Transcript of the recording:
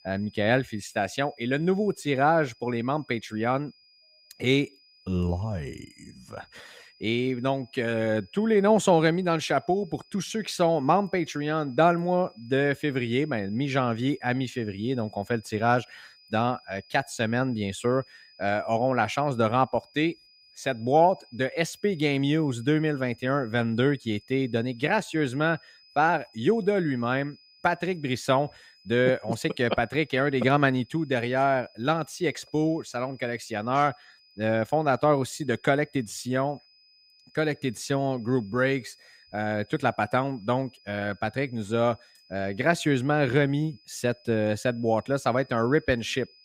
Euh, Michael, félicitations. Et le nouveau tirage pour les membres Patreon. Et live. Et donc, euh, tous les noms sont remis dans le chapeau pour tous ceux qui sont membres Patreon dans le mois de février, ben, mi-janvier à mi-février. Donc, on fait le tirage dans euh, quatre semaines, bien sûr. Euh, auront la chance de remporter cette boîte de SP Game News 2021-22 qui a été donnée gracieusement par Yoda lui-même, Patrick Brisson. De, on sait que Patrick est un des grands Manitou derrière l'Anti-Expo, le Salon de collectionneurs fondateur aussi de Collect Edition, Collect Edition, Group Breaks, euh, toute la patente. Donc, euh, Patrick nous a euh, gracieusement remis cette, euh, cette boîte-là. Ça va être un rip-and-ship.